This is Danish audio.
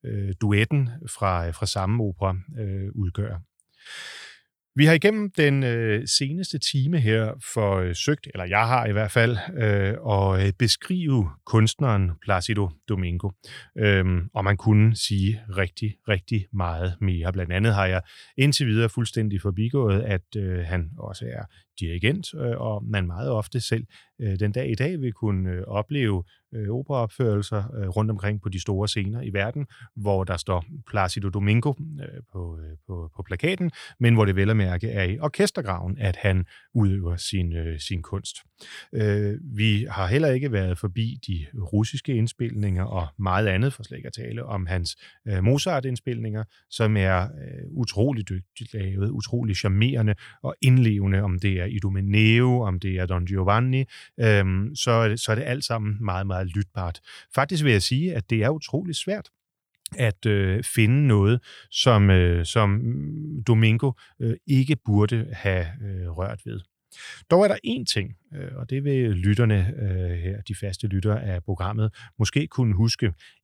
øh, øh, duetten fra, fra samme opera øh, udgør. Vi har igennem den seneste time her forsøgt, eller jeg har i hvert fald, at beskrive kunstneren Placido Domingo. Og man kunne sige rigtig, rigtig meget mere. Blandt andet har jeg indtil videre fuldstændig forbigået, at han også er... Dirigent, og man meget ofte selv den dag i dag vil kunne opleve operaopførelser rundt omkring på de store scener i verden, hvor der står Placido Domingo på, på, på plakaten, men hvor det vel at mærke er i orkestergraven, at han udøver sin, sin kunst. Vi har heller ikke været forbi de russiske indspilninger og meget andet, for at tale om hans Mozart-indspilninger, som er utrolig dygtigt lavet, utrolig charmerende og indlevende om det, Idomeneo, om det er Don Giovanni, så er det alt sammen meget, meget lytbart. Faktisk vil jeg sige, at det er utroligt svært at finde noget, som, som Domingo ikke burde have rørt ved dog er der én ting, og det vil lytterne her, de faste lytter af programmet, måske kunne huske.